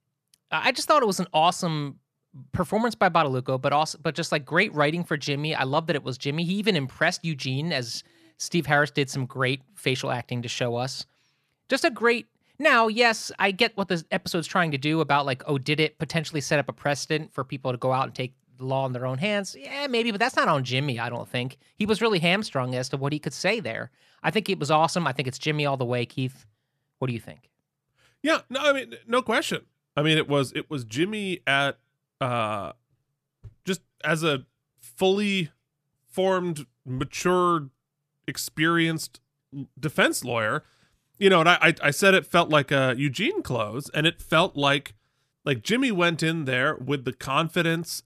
I just thought it was an awesome performance by Botuluko but also but just like great writing for Jimmy. I love that it was Jimmy. He even impressed Eugene as Steve Harris did some great facial acting to show us. Just a great Now, yes, I get what this episode's trying to do about like oh did it potentially set up a precedent for people to go out and take the law in their own hands. Yeah, maybe, but that's not on Jimmy, I don't think. He was really hamstrung as to what he could say there. I think it was awesome. I think it's Jimmy all the way, Keith. What do you think? Yeah, no, I mean no question. I mean it was it was Jimmy at uh just as a fully formed mature experienced defense lawyer you know and I I said it felt like a Eugene close and it felt like like Jimmy went in there with the confidence